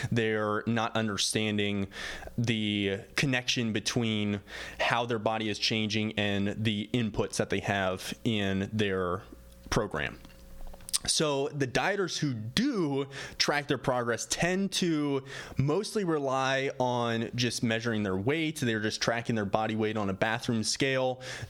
they're not understanding the connection between how their body is changing and the inputs that they have in their program. So, the dieters who do track their progress tend to mostly rely on just measuring their weight, they're just tracking their body weight on a bathroom scale